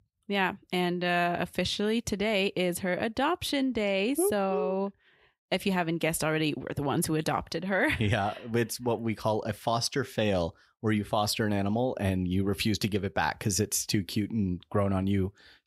Yeah, and uh, officially today is her adoption day. Woo-hoo. So. If you haven't guessed already, we're the ones who adopted her. Yeah. It's what we call a foster fail, where you foster an animal and you refuse to give it back because it's too cute and grown on you